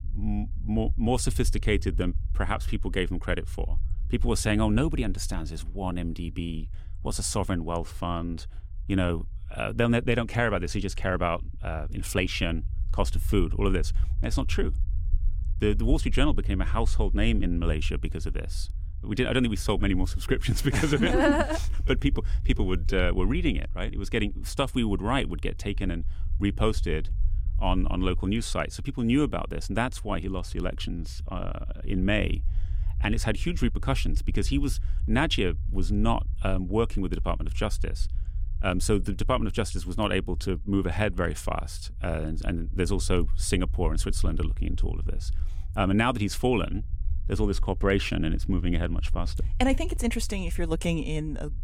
more, more sophisticated than perhaps people gave them credit for. People were saying, oh, nobody understands this one MDB. What's a sovereign wealth fund? You know, uh, they, don't, they don't care about this. They just care about uh, inflation, cost of food, all of this. That's not true. The, the Wall Street Journal became a household name in Malaysia because of this did I don't think we sold many more subscriptions because of it. but people, people would uh, were reading it, right? It was getting stuff we would write would get taken and reposted on, on local news sites. So people knew about this, and that's why he lost the elections uh, in May, and it's had huge repercussions because he was Nadia was not um, working with the Department of Justice, um, so the Department of Justice was not able to move ahead very fast. Uh, and, and there's also Singapore and Switzerland are looking into all of this. Um, and now that he's fallen there's all this cooperation and it's moving ahead much faster. and i think it's interesting if you're looking in a